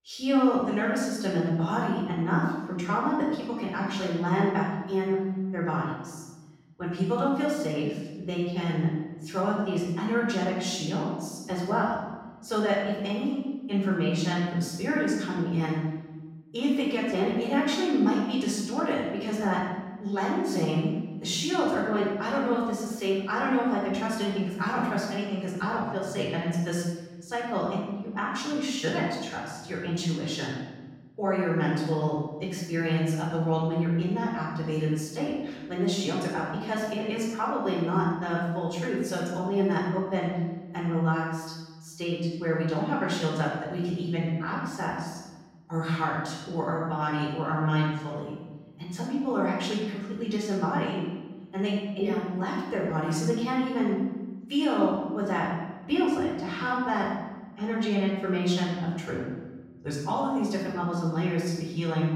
heal the nervous system and the body enough from trauma that people can actually land back in their bodies. When people don't feel safe, they can throw up these energetic shields as well. So that if any information from spirit is coming in, if it gets in, it actually might be distorted because that lensing. The shields are going. I don't know if this is safe. I don't know if I can trust anything because I don't trust anything because I don't feel safe. And it's this cycle. And you actually shouldn't trust your intuition or your mental experience of the world when you're in that activated state, when the shields are up, because it is probably not the full truth. So it's only in that open and relaxed state where we don't have our shields up that we can even access our heart or our body or our mind fully and some people are actually completely disembodied and they yeah. left their body so they can't even feel what that feels like to have that energy and information of truth there's all of these different levels and layers to the healing